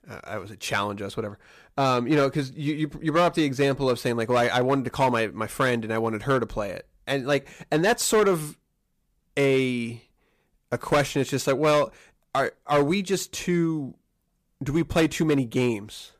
i was a challenge us whatever um, you know because you, you brought up the example of saying like well i, I wanted to call my, my friend and i wanted her to play it and like and that's sort of a a question it's just like well are are we just too do we play too many games